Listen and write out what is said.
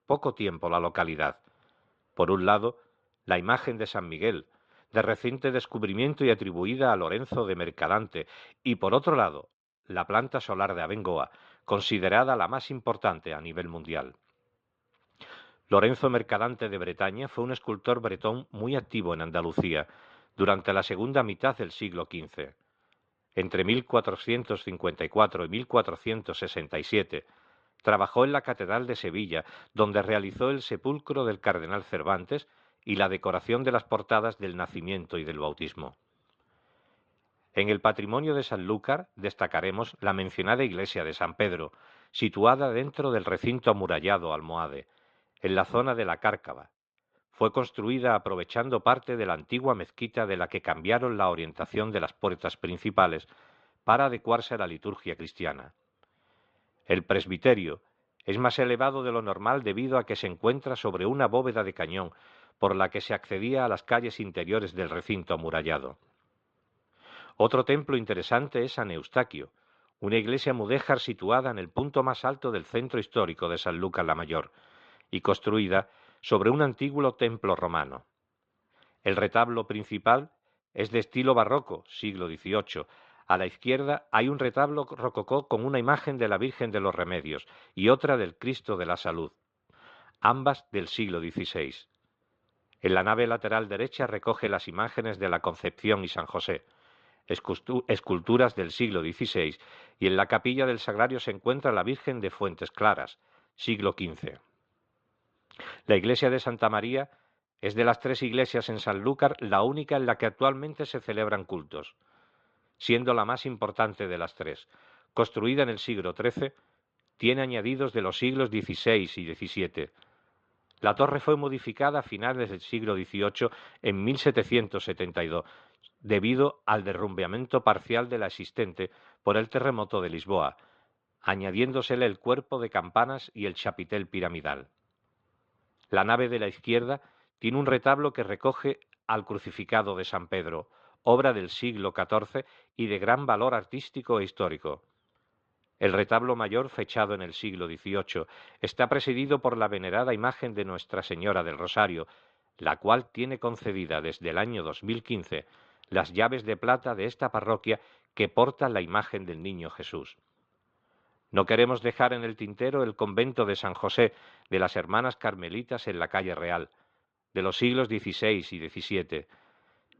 poco tiempo la localidad por un lado, la imagen de San Miguel, de reciente descubrimiento y atribuida a Lorenzo de Mercadante y por otro lado, la planta solar de Abengoa, considerada la más importante a nivel mundial. Lorenzo Mercadante de Bretaña fue un escultor bretón muy activo en Andalucía durante la segunda mitad del siglo XV. Entre 1454 y 1467, trabajó en la Catedral de Sevilla, donde realizó el sepulcro del Cardenal Cervantes y la decoración de las portadas del nacimiento y del bautismo. En el patrimonio de San Lúcar destacaremos la mencionada iglesia de San Pedro, situada dentro del recinto amurallado almohade, en la zona de la Cárcava. Fue construida aprovechando parte de la antigua mezquita de la que cambiaron la orientación de las puertas principales para adecuarse a la liturgia cristiana. El presbiterio es más elevado de lo normal debido a que se encuentra sobre una bóveda de cañón por la que se accedía a las calles interiores del recinto amurallado. Otro templo interesante es San Eustaquio, una iglesia mudéjar situada en el punto más alto del centro histórico de San Lucas la Mayor, y construida sobre un antiguo templo romano. El retablo principal es de estilo barroco siglo XVIII. A la izquierda hay un retablo rococó con una imagen de la Virgen de los Remedios y otra del Cristo de la Salud, ambas del siglo XVI. En la nave lateral derecha recoge las imágenes de la Concepción y San José. Escustu- esculturas del siglo XVI y en la capilla del Sagrario se encuentra la Virgen de Fuentes Claras, siglo XV. La iglesia de Santa María es de las tres iglesias en San Lúcar la única en la que actualmente se celebran cultos, siendo la más importante de las tres. Construida en el siglo XIII, tiene añadidos de los siglos XVI y XVII. La torre fue modificada a finales del siglo XVIII en 1772. Debido al derrumbeamiento parcial de la existente por el terremoto de Lisboa, añadiéndosele el cuerpo de campanas y el chapitel piramidal. La nave de la izquierda tiene un retablo que recoge al crucificado de San Pedro, obra del siglo XIV y de gran valor artístico e histórico. El retablo mayor, fechado en el siglo XVIII, está presidido por la venerada imagen de Nuestra Señora del Rosario, la cual tiene concedida desde el año 2015 las llaves de plata de esta parroquia que porta la imagen del Niño Jesús. No queremos dejar en el tintero el convento de San José de las Hermanas Carmelitas en la calle real, de los siglos XVI y XVII.